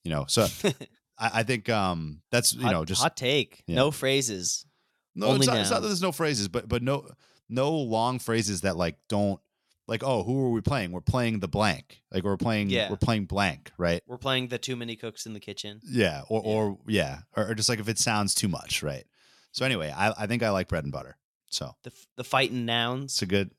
You know, so I, I think um that's you hot, know just hot take. Yeah. No phrases. No, Only it's, nouns. Not, it's not that there's no phrases, but but no no long phrases that like don't. Like oh, who are we playing? We're playing the blank. Like we're playing. Yeah. we're playing blank, right? We're playing the too many cooks in the kitchen. Yeah, or yeah. or yeah, or, or just like if it sounds too much, right? So anyway, I, I think I like bread and butter. So the f- the fighting nouns, it's a good